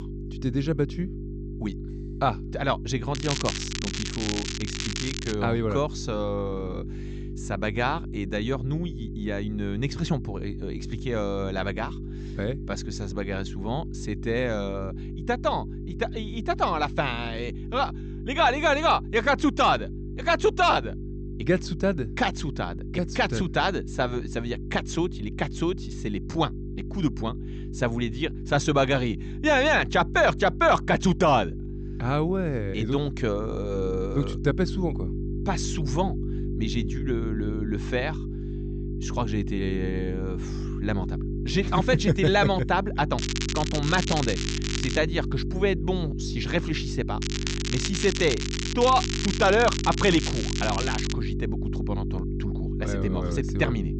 tu t'es déjà battu oui ah. Alors, j'ai grandi en Corse, donc il faut expliquer que ah oui, voilà. Corse, euh, ça bagarre. Et d'ailleurs, nous, il y, y a une expression pour expliquer euh, la bagarre, ouais. parce que ça se bagarrait souvent. C'était euh, Il t'attend, il, t'a, il, il t'attend à la fin. Les gars, les gars, les gars, les gars il y a quatre soutades. Il y a quatre soutades. Et ça veut dire quatre il est quatre sauts, c'est les points, les coups de poing. Ça voulait dire Ça se bagarre. Viens, viens, tu as peur, tu as peur, peur, quatre sous-tades. Ah ouais! Et, Et donc. Donc, euh, donc tu t'appelles tapais souvent, quoi? Pas souvent, mais j'ai dû le, le, le faire. Je crois que j'ai été euh, pff, lamentable. J'ai, en fait, j'étais lamentable, attends, quand on m'attendait. C'est-à-dire que je pouvais être bon si je réfléchissais pas, mais si c'était toi tout à l'heure après les cours. Alors là, je cogitais beaucoup trop pendant ton, tout le cours. Là, ouais, c'était mort, ouais, ouais, ouais, c'était c'est terminé.